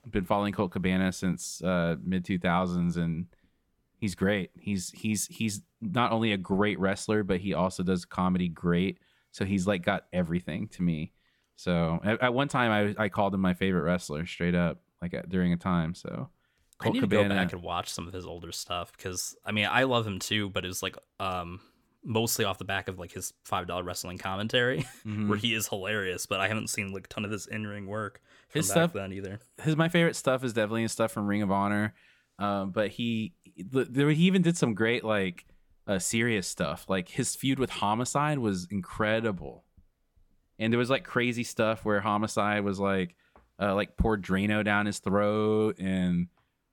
been following Colt Cabana since, uh, mid 2000s and he's great. He's, he's, he's not only a great wrestler, but he also does comedy great. So he's like got everything to me. So at one time I, I called him my favorite wrestler straight up like at, during a time so Colt I could go back and watch some of his older stuff because I mean I love him too but it's like um, mostly off the back of like his five dollar wrestling commentary mm-hmm. where he is hilarious but I haven't seen like a ton of this in-ring his in ring work his stuff then either his my favorite stuff is definitely his stuff from Ring of Honor um, but he he even did some great like uh, serious stuff like his feud with Homicide was incredible. And there was like crazy stuff where homicide was like, uh, like pour Drano down his throat and